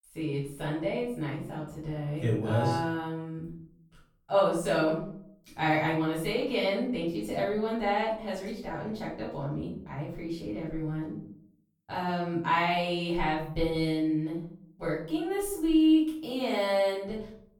see it's sunday it's nice out today it was um oh so i, I want to say again thank you to everyone that has reached out and checked up on me i appreciate everyone um i have been working this week and